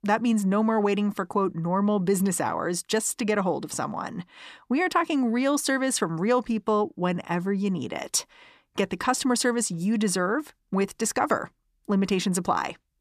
that means no more waiting for quote normal business hours just to get a hold of someone we are talking real service from real people whenever you need it get the customer service you deserve with discover limitations apply